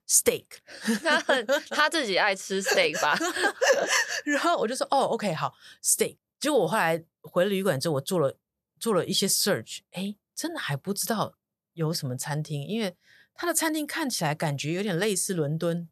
？steak 。他自己爱吃 steak 吧。然后我就说：“哦，OK，好，steak。”结果我后来回了旅馆之后，我做了做了一些 search，哎，真的还不知道有什么餐厅，因为他的餐厅看起来感觉有点类似伦敦，